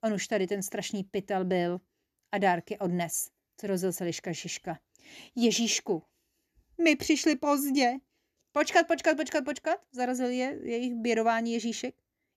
On už tady ten strašný pytel byl a dárky odnes, co rozil se Liška Šiška. Ježíšku, my přišli pozdě. Počkat, počkat, počkat, počkat, zarazil je jejich běrování Ježíšek.